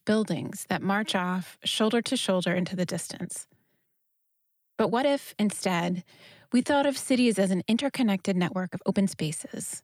buildings that march off shoulder to shoulder into the distance. But what if, instead, we thought of cities as an interconnected network of open spaces,